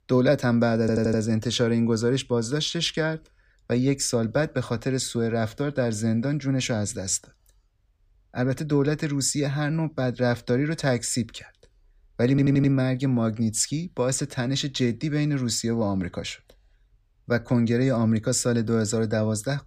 دولت هم بعد از انتشار این گزارش بازداشتش کرد و یک سال بعد به خاطر سوء رفتار در زندان جونش از دست داد. البته دولت روسیه هر نوع بد رفتاری رو تکسیب کرد ولی مرگ ماگنیتسکی باعث تنش جدی بین روسیه و آمریکا شد و کنگره آمریکا سال 2012